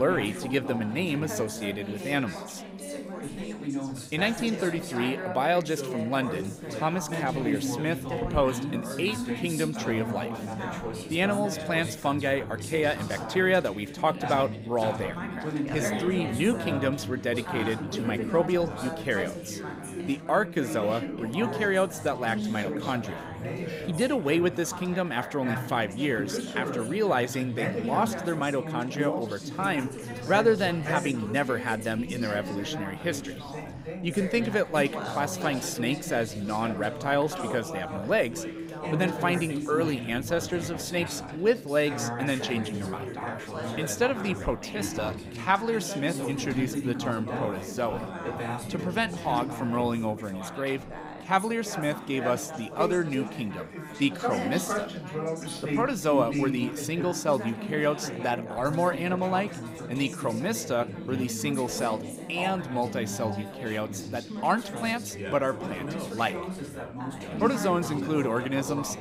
to give them a name associated with animals. In 1933, a biologist from London, Thomas Cavalier Smith, proposed an eight-kingdom tree of life. The animals, plants, fungi, archaea, and bacteria that we've talked about were all there. His three new kingdoms were dedicated to microbial eukaryotes. The Archaezoa were eukaryotes that lacked mitochondria. He did away with this kingdom after only 5 years after realizing they lost their mitochondria over time rather than having never had them in their evolutionary history. You can think of it like classifying snakes as non reptiles because they have no legs, but then finding early ancestors of snakes with legs and then changing your mind. Instead of the protista, Cavalier Smith introduced the term protozoa. To prevent Hogg from rolling over in his grave, Cavalier Smith gave us the other new kingdom, the chromista. The protozoa were the single celled eukaryotes that are more animal like, and the chromista were the single celled and multi eukaryotes that aren't plants but are plant like. Protozoans include organisms